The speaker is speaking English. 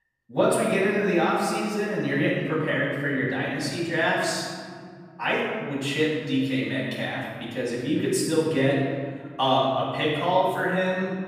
once we get into the off season and you're getting prepared for your dynasty drafts, I would chip DK Metcalf because if you could still get a, a pick haul for him